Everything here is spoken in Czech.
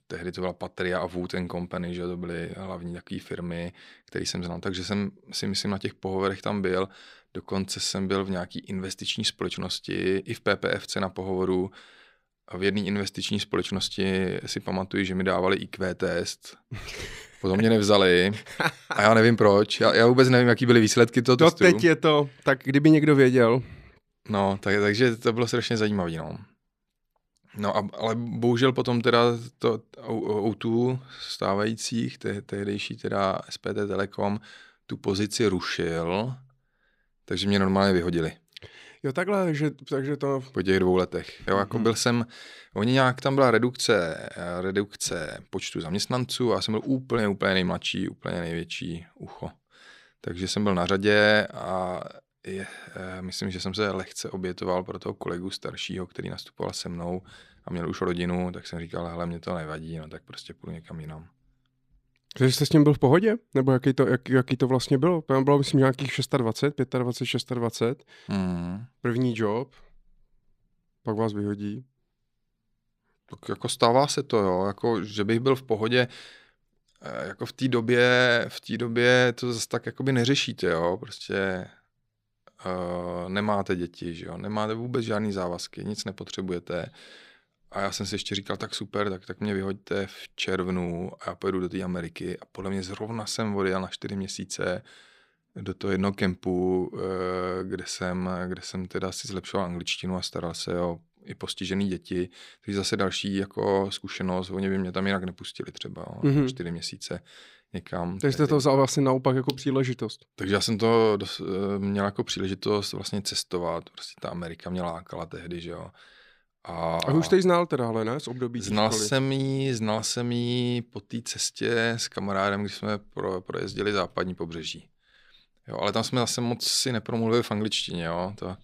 tehdy to byla Patria a Wuten Company, že to byly hlavní takové firmy, které jsem znal. Takže jsem si myslím na těch pohovorech tam byl. Dokonce jsem byl v nějaký investiční společnosti, i v PPFC na pohovoru. A v jedný investiční společnosti si pamatuju, že mi dávali IQ test, potom mě nevzali a já nevím proč, já, já vůbec nevím, jaký byly výsledky toho To, to testu. teď je to, tak kdyby někdo věděl. No, tak, takže to bylo strašně zajímavé. No, no a, ale bohužel potom teda autů o, o, o, o, stávajících, tehdejší teda SPT Telekom, tu pozici rušil, takže mě normálně vyhodili. Jo, takhle, že, takže to po těch dvou letech. Jo, Jako hmm. byl jsem, oni nějak, tam byla redukce, redukce počtu zaměstnanců a já jsem byl úplně, úplně nejmladší, úplně největší ucho. Takže jsem byl na řadě a je, myslím, že jsem se lehce obětoval pro toho kolegu staršího, který nastupoval se mnou a měl už rodinu, tak jsem říkal, hele, mě to nevadí, no tak prostě půjdu někam jinam. Že jste s ním byl v pohodě? Nebo jaký to, jak, jaký to vlastně bylo? To bylo, by, myslím, nějakých 26, 25, 26, mm. První job. Pak vás vyhodí. Tak jako stává se to, jo? Jako, že bych byl v pohodě. Jako v té době, v té době to zase tak jakoby neřešíte, jo. Prostě uh, nemáte děti, že jo. Nemáte vůbec žádný závazky, nic nepotřebujete a já jsem si ještě říkal, tak super, tak, tak mě vyhoďte v červnu a já pojedu do té Ameriky a podle mě zrovna jsem odjel na čtyři měsíce do toho jednoho kempu, kde jsem, kde jsem teda si zlepšoval angličtinu a staral se o i postižený děti, Takže zase další jako zkušenost, oni by mě tam jinak nepustili třeba mm-hmm. na čtyři měsíce někam. Takže jste to vzal vlastně naopak jako příležitost. Takže já jsem to dos- měl jako příležitost vlastně cestovat, prostě ta Amerika mě lákala tehdy, že jo. A, a, už jste ji znal teda, ale ne? Z období znal, těch, jsem, těch. Jí, znal jsem jí, znal ji po té cestě s kamarádem, když jsme pro, projezdili západní pobřeží. Jo, ale tam jsme zase moc si nepromluvili v angličtině. Jo. To,